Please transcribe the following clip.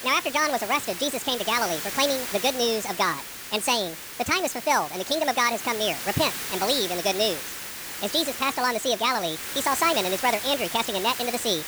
Now after John was arrested Jesus came to Galilee proclaiming the good news of God and saying The time is fulfilled and the kingdom of God has come near Repent and believe in the good news As Jesus passed along the sea of Galilee he saw Simon and his brother Andrew casting a net into the sea